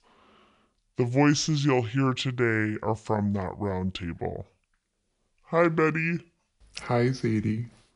The voices you'll hear today are from that roundtable. Hi, Betty. Hi Sadie.